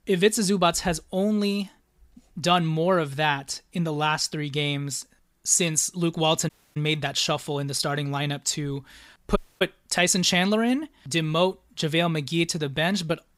Ivica Zubats has only done more of that in the last three games since Luke Walton made that shuffle in the starting lineup to put Tyson Chandler in, demote JaVale McGee to the bench, but